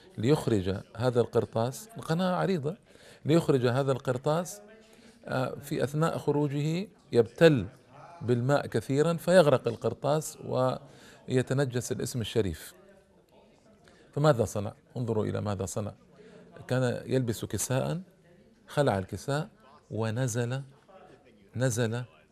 ليخرج هذا القرطاس القناة عريضة ليخرج هذا القرطاس في أثناء خروجه يبتل بالماء كثيرا فيغرق القرطاس ويتنجس الاسم الشريف فماذا صنع انظروا إلى ماذا صنع كان يلبس كساء خلع الكساء ونزل نزل